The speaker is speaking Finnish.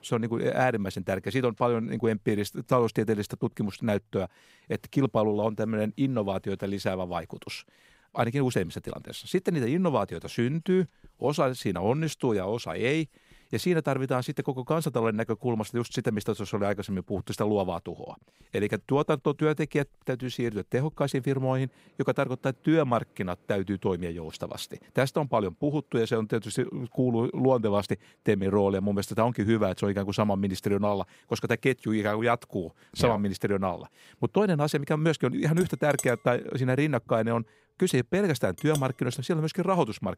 Se on niin kuin äärimmäisen tärkeä. Siitä on paljon niin kuin näyttöä, taloustieteellistä tutkimusnäyttöä, että kilpailulla on tämmöinen innovaatioita lisäävä vaikutus. Ainakin useimmissa tilanteissa. Sitten niitä innovaatioita syntyy, Osa siinä onnistuu ja osa ei, ja siinä tarvitaan sitten koko kansantalouden näkökulmasta just sitä, mistä tuossa oli aikaisemmin puhuttu, sitä luovaa tuhoa. Eli tuotantotyötekijät täytyy siirtyä tehokkaisiin firmoihin, joka tarkoittaa, että työmarkkinat täytyy toimia joustavasti. Tästä on paljon puhuttu, ja se on tietysti kuuluu luontevasti Temin rooli, ja mun mielestä tämä onkin hyvä, että se on ikään kuin saman ministeriön alla, koska tämä ketju ikään kuin jatkuu saman ministeriön alla. Mutta toinen asia, mikä myöskin on ihan yhtä tärkeä, tai siinä rinnakkainen on, kyse ei pelkästään työmarkkinoista, siellä on myöskin